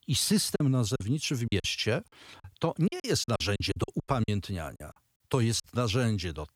i system nazewniczy w mieście to nie jest narzędzie do upamiętniania. To jest narzędzie do